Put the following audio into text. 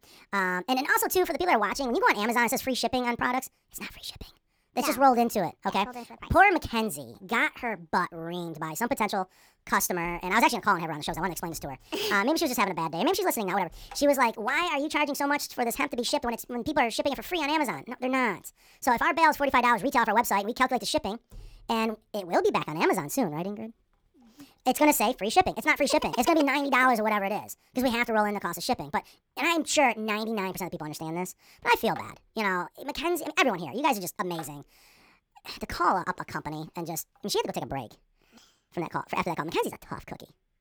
Um, and and also, too, for the people that are watching, when you go on Amazon it says free shipping on products, it's not free shipping. That's just rolled into it. Okay. Poor Mackenzie got her butt reamed by some potential customer. And I was actually gonna call and have her on the show because I wanted to explain this to her. Uh, maybe she was just having a bad day, or maybe she's listening now, whatever. She was like, Why are you charging so much for this hemp to be shipped when it's when people are shipping it for free on Amazon? No, they're not. So if our bail is forty five dollars, retail off our website and we calculate the shipping, and it will be back on Amazon soon, right, Ingrid? It's gonna say free shipping. It's not free shipping. It's gonna be ninety dollars or whatever it is, because we have to roll in the cost of shipping. But, and I'm sure ninety nine percent of the people understand this, but I feel bad. You know, Mackenzie. I mean, everyone here. You guys are just amazing. To call up a company and just, I mean, she had to go take a break from that call for after that call. Mackenzie's a tough cookie.